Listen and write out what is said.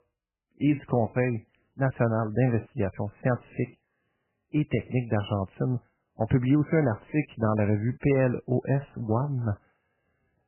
et du Conseil national d'investigation scientifique et technique d'Argentine on publie aussi un article dans la revue PLOS One